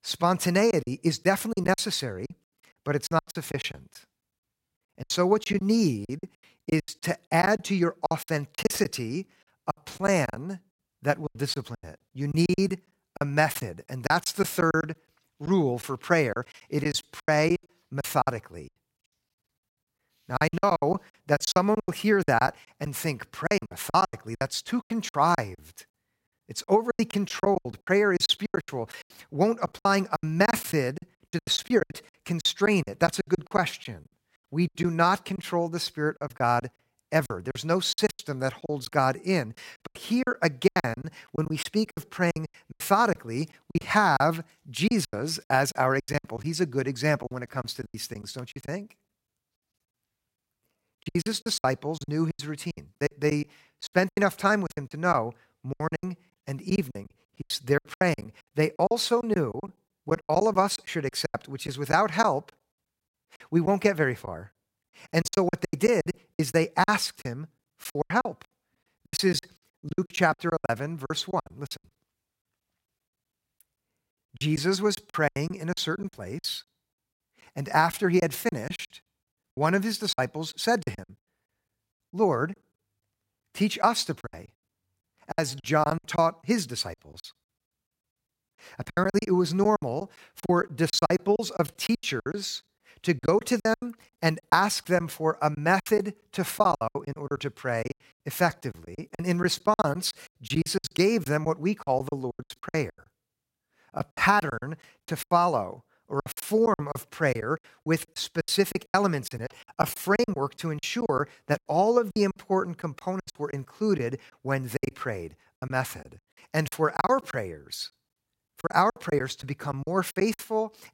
Spontaneity is definitely necessary, but it's not sufficient. And so, what you need is to add to your authenticity. A plan that will discipline it. You need a method. And that's the third rule for prayer. It is pray methodically. Now, I know that someone will hear that and think, pray methodically. That's too contrived. It's overly controlled. Prayer is spiritual. Won't applying a method to the Spirit constrain it? That's a good question. We do not control the Spirit of God. Ever. There's no system that holds God in. But here again, when we speak of praying methodically, we have Jesus as our example. He's a good example when it comes to these things, don't you think? Jesus' disciples knew his routine, they, they spent enough time with him to know morning and evening, he's there praying. They also knew what all of us should accept, which is without help, we won't get very far. And so, what they did is they asked him for help. This is Luke chapter 11, verse 1. Listen, Jesus was praying in a certain place, and after he had finished, one of his disciples said to him, Lord, teach us to pray, as John taught his disciples. Apparently, it was normal for disciples of teachers. To go to them and ask them for a method to follow in order to pray effectively. And in response, Jesus gave them what we call the Lord's Prayer a pattern to follow or a form of prayer with specific elements in it, a framework to ensure that all of the important components were included when they prayed, a method. And for our prayers, for our prayers to become more faithful